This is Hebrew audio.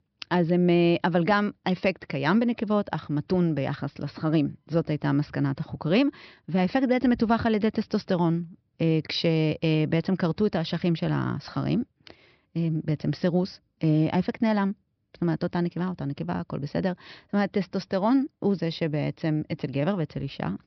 אז הם, אבל גם האפקט קיים בנקבות, אך מתון ביחס לזכרים. זאת הייתה מסקנת החוקרים, והאפקט בעצם מתווך על ידי טסטוסטרון. כשבעצם כרתו את האשכים של הזכרים, בעצם סירוס, האפקט נעלם. זאת אומרת, אותה נקבה, אותה נקבה, הכל בסדר. זאת אומרת, טסטוסטרון הוא זה שבעצם אצל גבר ואצל אישה,